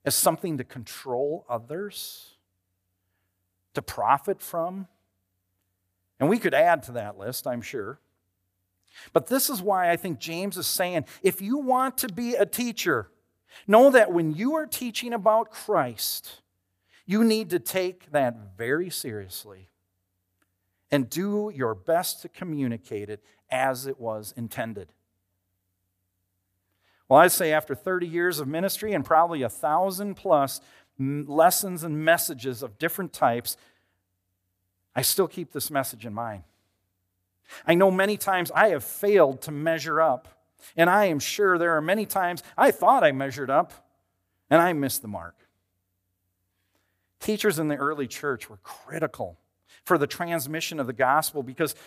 as something to control others, to profit from. And we could add to that list, I'm sure. But this is why I think James is saying if you want to be a teacher, know that when you are teaching about Christ, you need to take that very seriously and do your best to communicate it as it was intended well i say after 30 years of ministry and probably a thousand plus lessons and messages of different types i still keep this message in mind i know many times i have failed to measure up and i am sure there are many times i thought i measured up and i missed the mark Teachers in the early church were critical for the transmission of the gospel because